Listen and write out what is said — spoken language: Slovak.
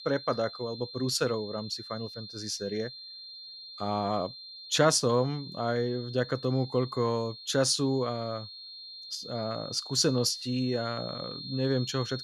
prepadákov alebo prúserov v rámci Final Fantasy série A časom, aj vďaka tomu, koľko času a a skúseností a neviem čoho